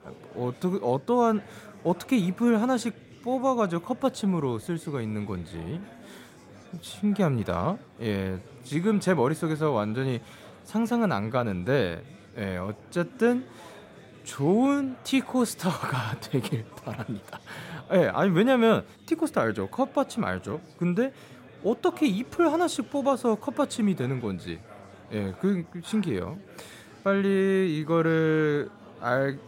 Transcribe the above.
어떻게, 어떠한, 어떻게 잎을 하나씩 뽑아가지고 컵받침으로 쓸 수가 있는 건지. 신기합니다. 예, 지금 제 머릿속에서 완전히 상상은 안 가는데, 예, 어쨌든, 좋은 티코스터가 되길 바랍니다. 예, 아니, 왜냐면, 하 티코스터 알죠? 컵받침 알죠? 근데, 어떻게 잎을 하나씩 뽑아서 컵받침이 되는 건지. 예그 신기해요 빨리 이거를